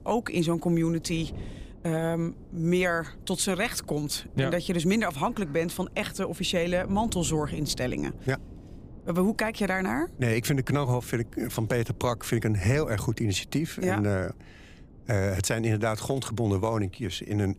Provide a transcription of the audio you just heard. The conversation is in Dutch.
ook in zo'n community um, meer tot zijn recht komt. Ja. En dat je dus minder afhankelijk bent van echte officiële mantelzorginstellingen. Ja. Hoe kijk je daarnaar? Nee, ik vind de Knooghof van Peter Prak vind ik een heel erg goed initiatief. Ja. En, uh, uh, het zijn inderdaad grondgebonden woningjes in een,